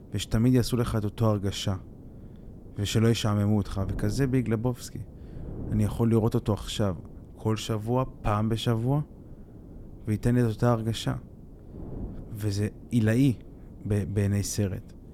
ושתמיד יעשו לך את אותו הרגשה, ושלא ישעממו אותך, וכזה ביגלבובסקי. אני יכול לראות אותו עכשיו, כל שבוע, פעם בשבוע, וייתן לי את אותה הרגשה. וזה עילאי ב- בעיני סרט.